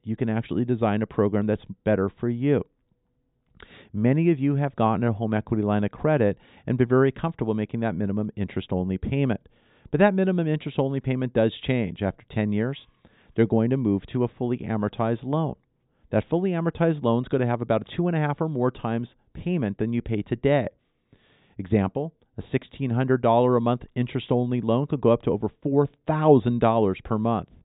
You can actually design a program that's better for you. Many of you have gotten a home equity line of credit and been very comfortable making that minimum interest only payment. But that minimum interest only payment does change. After 10 years, they're going to move to a fully amortized loan. That fully amortized loan is going to have about a two and a half or more times payment than you pay today. Example: a $1,600 a month interest-only loan could go up to over $4,000 per month.